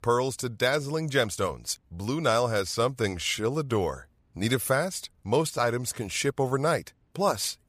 pearls to dazzling gemstones, Blue Nile has something she'll adore. Need it fast? Most items can ship overnight. Plus,